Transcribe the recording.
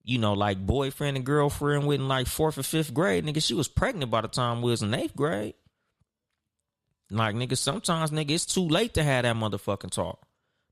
you know like boyfriend and girlfriend with in like fourth or fifth grade nigga she was pregnant by the time we was in eighth grade like, nigga, sometimes, nigga, it's too late to have that motherfucking talk.